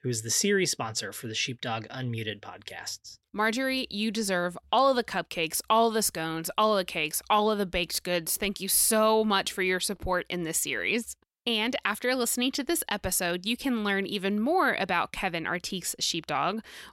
is the series sponsor for the Sheepdog Unmuted podcasts. Marjorie, you deserve all of the cupcakes, all of the scones, all of the cakes, all of the baked goods. Thank you so much for your support in this series. And after listening to this episode, you can learn even more about Kevin Artie's sheepdog